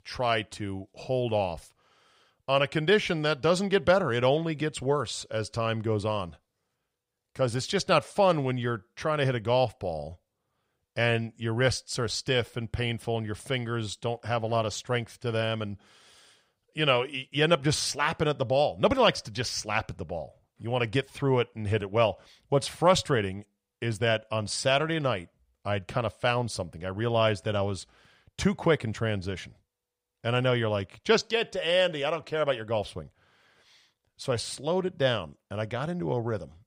try to hold off on a condition that doesn't get better. It only gets worse as time goes on. Because it's just not fun when you're trying to hit a golf ball and your wrists are stiff and painful and your fingers don't have a lot of strength to them. And, you know, you end up just slapping at the ball. Nobody likes to just slap at the ball, you want to get through it and hit it well. What's frustrating is that on Saturday night, I'd kind of found something. I realized that I was too quick in transition. And I know you're like, just get to Andy. I don't care about your golf swing. So I slowed it down and I got into a rhythm.